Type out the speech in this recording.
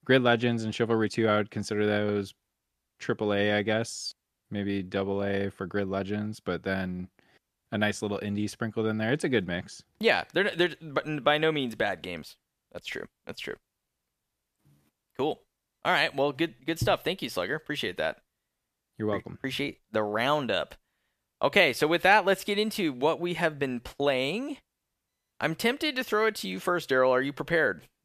Grid Legends and Chivalry Two I would Consider those, triple A, I guess, maybe double A for Grid Legends, but then, a nice little indie sprinkled in there. It's a good mix. Yeah, they're they're by no means bad games. That's true. That's true. Cool. All right. Well, good good stuff. Thank you, Slugger. Appreciate that. You're welcome. Appreciate the roundup. Okay, so with that, let's get into what we have been playing. I'm tempted to throw it to you first, Daryl. Are you prepared?